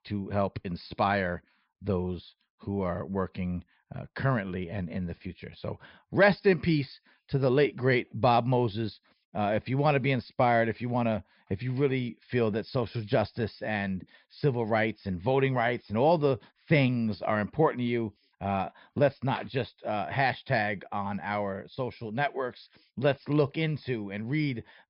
to help inspire those who are working uh, currently and in the future. So rest in peace to the late, great Bob Moses. Uh, if you want to be inspired if you want to if you really feel that social justice and civil rights and voting rights and all the things are important to you uh, let's not just uh, hashtag on our social networks let's look into and read